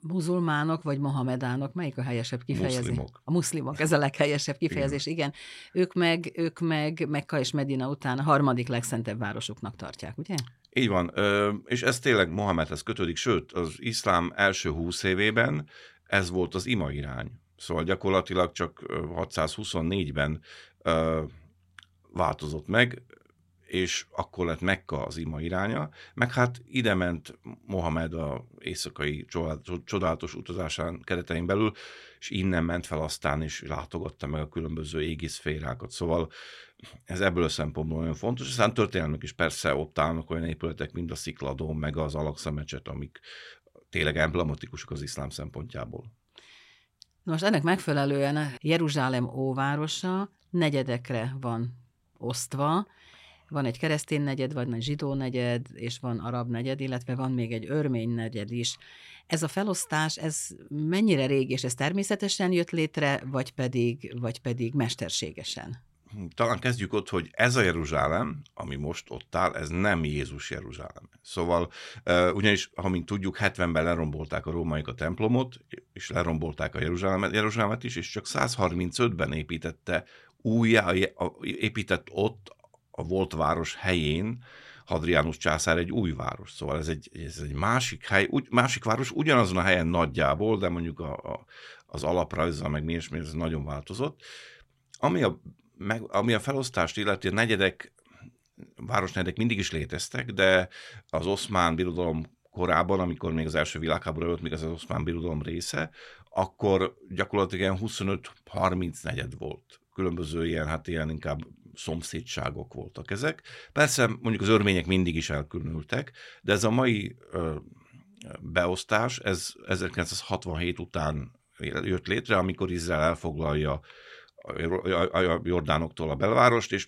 Muzulmánok vagy Mohamedánok, melyik a helyesebb kifejezés? A muszlimok, ez a leghelyesebb kifejezés, igen. igen. Ők, meg, ők meg Mekka és Medina után a harmadik legszentebb városoknak tartják, ugye? Így van, és ez tényleg Mohamedhez kötődik, sőt az iszlám első húsz évében ez volt az ima irány, szóval gyakorlatilag csak 624-ben változott meg, és akkor lett Mekka az ima iránya. Meg hát ide ment Mohamed a éjszakai csodálatos utazásán keretein belül, és innen ment fel aztán, és látogatta meg a különböző égiszférákat. Szóval ez ebből a szempontból nagyon fontos. Aztán történelmek is, persze ott állnak olyan épületek, mint a Szikladón, meg az Alakszemecset, amik tényleg emblematikusak az iszlám szempontjából. Most ennek megfelelően a Jeruzsálem óvárosa negyedekre van osztva, van egy keresztény negyed, vagy egy zsidó negyed, és van arab negyed, illetve van még egy örmény negyed is. Ez a felosztás, ez mennyire rég, és ez természetesen jött létre, vagy pedig, vagy pedig mesterségesen? Talán kezdjük ott, hogy ez a Jeruzsálem, ami most ott áll, ez nem Jézus Jeruzsálem. Szóval, ugyanis, ha mint tudjuk, 70-ben lerombolták a rómaiak a templomot, és lerombolták a Jeruzsálemet is, és csak 135-ben építette újra, épített ott, a volt város helyén Hadrianus császár egy új város. Szóval ez egy, ez egy másik hely, úgy, másik város ugyanazon a helyen nagyjából, de mondjuk a, a, az alapralizza meg miért, mert mi ez nagyon változott. Ami a, meg, ami a felosztást illeti, a negyedek, városnegyedek mindig is léteztek, de az oszmán Birodalom korában, amikor még az első világháború előtt, még az oszmán Birodalom része, akkor gyakorlatilag 25-30 negyed volt. Különböző ilyen, hát ilyen inkább szomszédságok voltak ezek. Persze mondjuk az örmények mindig is elkülönültek, de ez a mai beosztás, ez 1967 után jött létre, amikor Izrael elfoglalja a Jordánoktól a belvárost, és